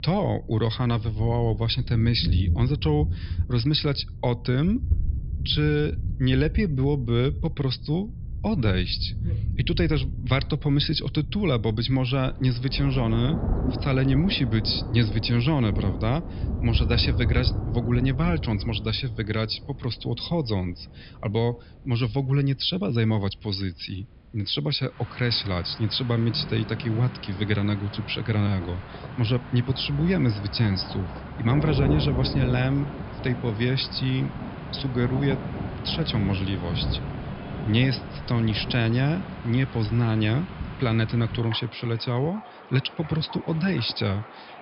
to u Rohana wywołało właśnie te myśli. On zaczął rozmyślać o tym, czy nie lepiej byłoby po prostu odejść. I tutaj też warto pomyśleć o tytule, bo być może niezwyciężony. Wcale nie musi być niezwyciężone, prawda? Może da się wygrać w ogóle nie walcząc, może da się wygrać po prostu odchodząc, albo może w ogóle nie trzeba zajmować pozycji, nie trzeba się określać, nie trzeba mieć tej takiej łatki wygranego czy przegranego. Może nie potrzebujemy zwycięzców i mam wrażenie, że właśnie Lem w tej powieści sugeruje trzecią możliwość. Nie jest to niszczenie, nie Planety, na którą się przyleciało, lecz po prostu odejścia.